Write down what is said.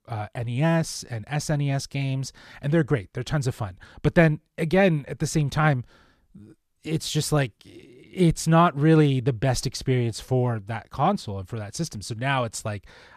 nes and snes games and they're great they're tons of fun but then again at the same time it's just like it's not really the best experience for that console and for that system. So now it's like